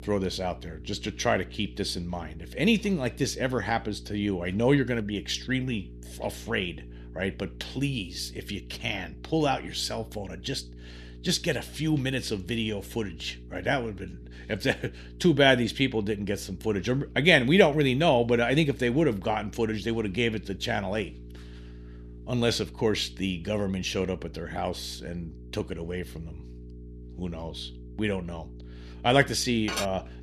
throw this out there, just to try to keep this in mind. If anything like this ever happens to you, I know you're going to be extremely f- afraid. Right, but please, if you can, pull out your cell phone and just just get a few minutes of video footage. Right, that would have been, if that too bad. These people didn't get some footage. again, we don't really know. But I think if they would have gotten footage, they would have gave it to Channel Eight, unless of course the government showed up at their house and took it away from them. Who knows? We don't know. I'd like to see uh,